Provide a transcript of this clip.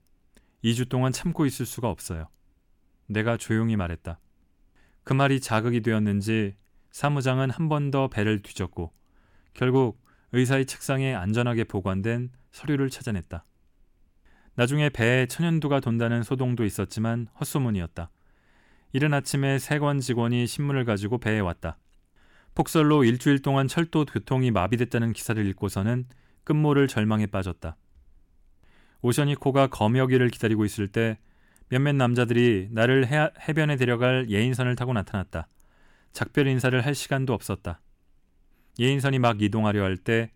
2주 동안 참고 있을 수가 없어요. 내가 조용히 말했다. 그 말이 자극이 되었는지 사무장은 한번더 배를 뒤졌고 결국 의사의 책상에 안전하게 보관된 서류를 찾아냈다. 나중에 배에 천연두가 돈다는 소동도 있었지만 헛소문이었다. 이른 아침에 세관 직원이 신문을 가지고 배에 왔다. 폭설로 일주일 동안 철도 교통이 마비됐다는 기사를 읽고서는 끝모를 절망에 빠졌다. 오션이코가 검역기를 기다리고 있을 때 몇몇 남자들이 나를 해, 해변에 데려갈 예인선을 타고 나타났다. 작별 인사를 할 시간도 없었다. 예인선이 막 이동하려 할때